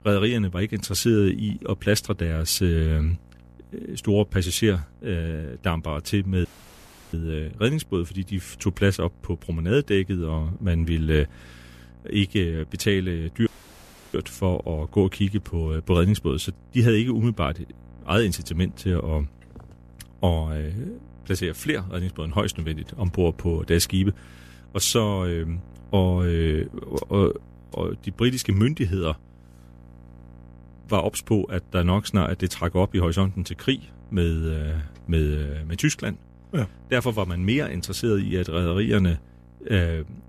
Rederierne var ikke interesserede i at plastre deres, øh, store passagerdampere til med redningsbåd fordi de tog plads op på promenadedækket og man ville ikke betale dyrt for at gå og kigge på på redningsbåd så de havde ikke umiddelbart eget incitament til at placere flere redningsbåde højst nødvendigt ombord på deres skibe og så og, og, og, og de britiske myndigheder var ops på at der nok snart at det trak op i horisonten til krig med, med, med, Tyskland. Ja. Derfor var man mere interesseret i, at rædderierne